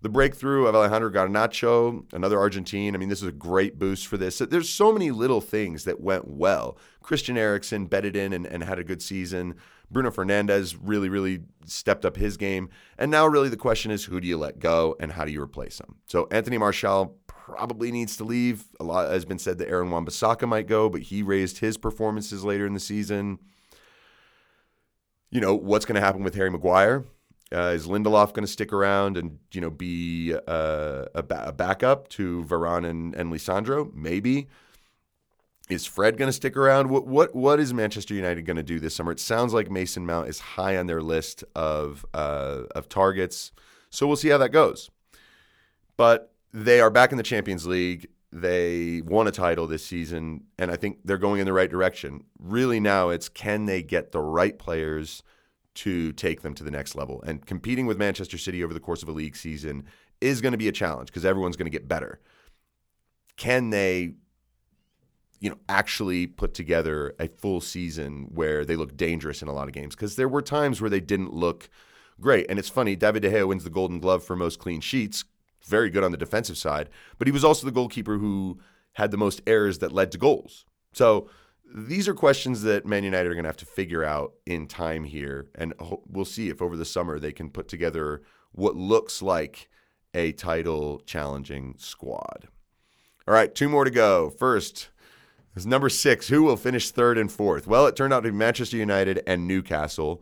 The breakthrough of Alejandro Garnacho, another Argentine. I mean, this is a great boost for this. There's so many little things that went well. Christian Erickson bedded in and, and had a good season. Bruno Fernandez really, really stepped up his game. And now, really, the question is, who do you let go and how do you replace them? So Anthony Marshall probably needs to leave. A lot has been said that Aaron Wan-Bissaka might go, but he raised his performances later in the season. You know what's going to happen with Harry Maguire? Uh, is Lindelof going to stick around and you know be uh, a, ba- a backup to Varane and, and Lisandro? Maybe. Is Fred going to stick around? What what what is Manchester United going to do this summer? It sounds like Mason Mount is high on their list of uh, of targets, so we'll see how that goes. But they are back in the Champions League. They won a title this season, and I think they're going in the right direction. Really, now it's can they get the right players to take them to the next level and competing with Manchester City over the course of a league season is going to be a challenge because everyone's going to get better. Can they you know actually put together a full season where they look dangerous in a lot of games because there were times where they didn't look great. And it's funny David De Gea wins the golden glove for most clean sheets, very good on the defensive side, but he was also the goalkeeper who had the most errors that led to goals. So these are questions that Man United are going to have to figure out in time here. And we'll see if over the summer they can put together what looks like a title challenging squad. All right, two more to go. First is number six who will finish third and fourth? Well, it turned out to be Manchester United and Newcastle.